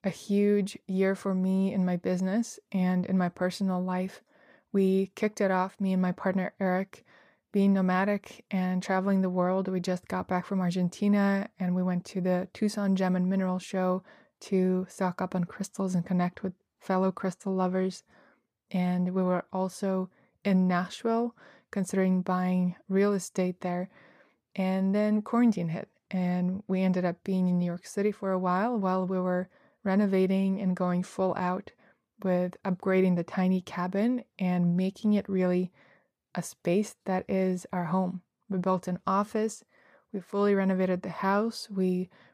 a huge year for me in my business and in my personal life. We kicked it off, me and my partner, Eric being nomadic and traveling the world we just got back from argentina and we went to the tucson gem and mineral show to stock up on crystals and connect with fellow crystal lovers and we were also in nashville considering buying real estate there and then quarantine hit and we ended up being in new york city for a while while we were renovating and going full out with upgrading the tiny cabin and making it really a space that is our home. We built an office, we fully renovated the house, we